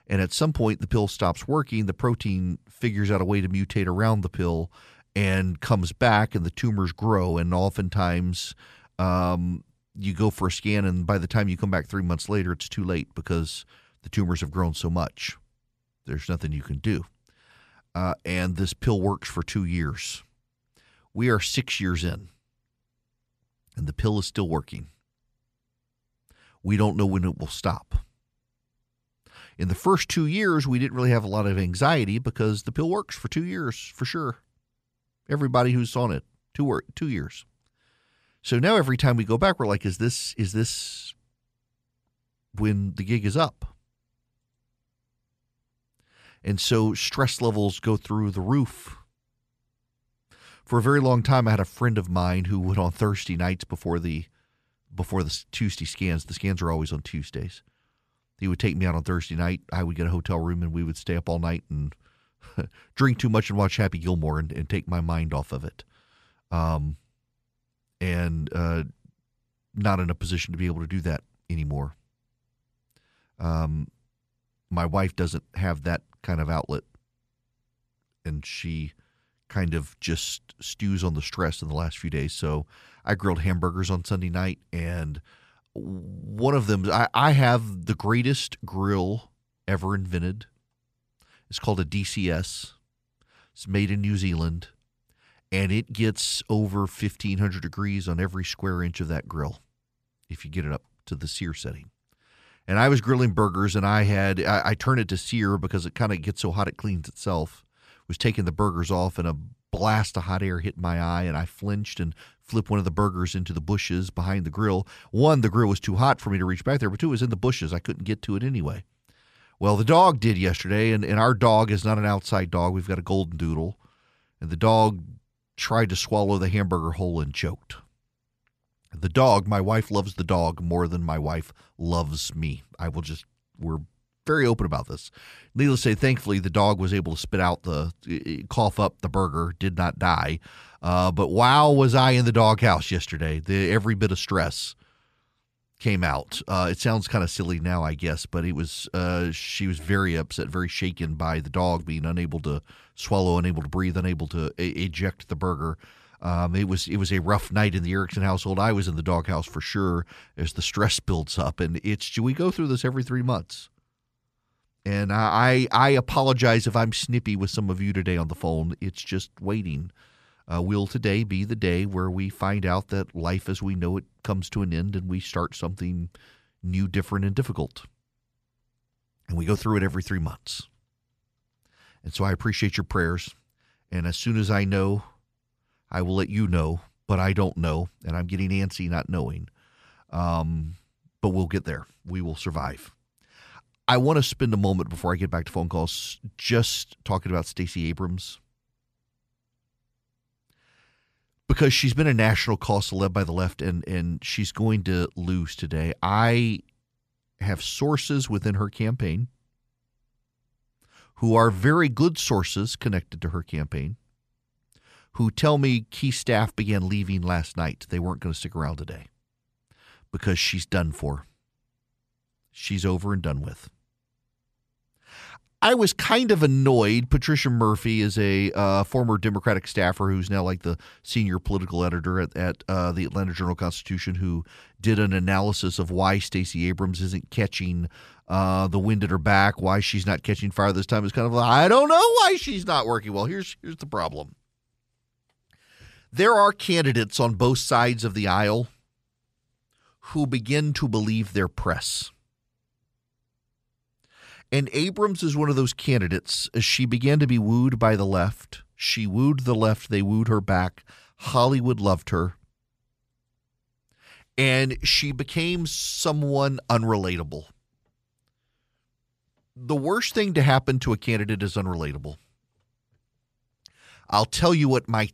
And at some point, the pill stops working. The protein figures out a way to mutate around the pill and comes back, and the tumors grow. And oftentimes, um, you go for a scan, and by the time you come back three months later, it's too late because. The tumors have grown so much. There's nothing you can do, uh, and this pill works for two years. We are six years in, and the pill is still working. We don't know when it will stop. In the first two years, we didn't really have a lot of anxiety because the pill works for two years for sure. Everybody who's on it two or, two years. So now every time we go back, we're like, "Is this? Is this? When the gig is up?" And so stress levels go through the roof. For a very long time, I had a friend of mine who would on Thursday nights before the, before the Tuesday scans. The scans are always on Tuesdays. He would take me out on Thursday night. I would get a hotel room and we would stay up all night and drink too much and watch Happy Gilmore and, and take my mind off of it. Um, and uh, not in a position to be able to do that anymore. Um, my wife doesn't have that. Kind of outlet, and she kind of just stews on the stress in the last few days. So I grilled hamburgers on Sunday night, and one of them, I, I have the greatest grill ever invented. It's called a DCS, it's made in New Zealand, and it gets over 1500 degrees on every square inch of that grill if you get it up to the sear setting. And I was grilling burgers, and I had I, I turned it to sear because it kind of gets so hot it cleans itself. I was taking the burgers off, and a blast of hot air hit my eye, and I flinched and flipped one of the burgers into the bushes behind the grill. One, the grill was too hot for me to reach back there, but two it was in the bushes. I couldn't get to it anyway. Well, the dog did yesterday, and and our dog is not an outside dog. We've got a golden doodle, and the dog tried to swallow the hamburger whole and choked. The dog. My wife loves the dog more than my wife loves me. I will just we're very open about this. Needless to say, thankfully the dog was able to spit out the, cough up the burger, did not die. Uh, but wow, was I in the dog house yesterday. the Every bit of stress came out. Uh, it sounds kind of silly now, I guess, but it was. Uh, she was very upset, very shaken by the dog being unable to swallow, unable to breathe, unable to a- eject the burger. Um, it was it was a rough night in the Erickson household. I was in the doghouse for sure as the stress builds up, and it's do we go through this every three months? And I I apologize if I'm snippy with some of you today on the phone. It's just waiting. Uh, will today be the day where we find out that life as we know it comes to an end and we start something new, different, and difficult? And we go through it every three months. And so I appreciate your prayers. And as soon as I know. I will let you know, but I don't know, and I'm getting antsy not knowing. Um, but we'll get there. We will survive. I want to spend a moment before I get back to phone calls, just talking about Stacey Abrams because she's been a national cause led by the left, and and she's going to lose today. I have sources within her campaign who are very good sources connected to her campaign. Who tell me key staff began leaving last night? They weren't going to stick around today because she's done for. She's over and done with. I was kind of annoyed. Patricia Murphy is a uh, former Democratic staffer who's now like the senior political editor at, at uh, the Atlanta Journal-Constitution. Who did an analysis of why Stacey Abrams isn't catching uh, the wind at her back, why she's not catching fire this time. Is kind of like, I don't know why she's not working well. Here's here's the problem. There are candidates on both sides of the aisle who begin to believe their press. And Abrams is one of those candidates as she began to be wooed by the left. She wooed the left. They wooed her back. Hollywood loved her. And she became someone unrelatable. The worst thing to happen to a candidate is unrelatable. I'll tell you what my